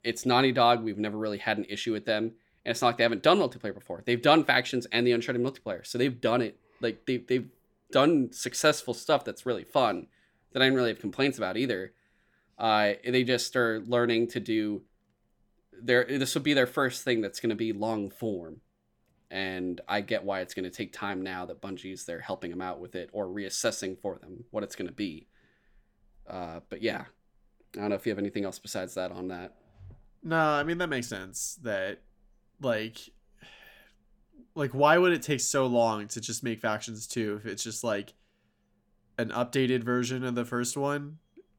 It's Naughty Dog. We've never really had an issue with them. And it's not like they haven't done multiplayer before. They've done factions and the Uncharted multiplayer. So they've done it. Like they've, they've done successful stuff that's really fun that I didn't really have complaints about either. Uh, they just are learning to do. their this will be their first thing that's going to be long form, and I get why it's going to take time now that Bungie's there helping them out with it or reassessing for them what it's going to be. Uh, but yeah, I don't know if you have anything else besides that on that. No, I mean that makes sense. That, like, like why would it take so long to just make factions two if it's just like an updated version of the first one?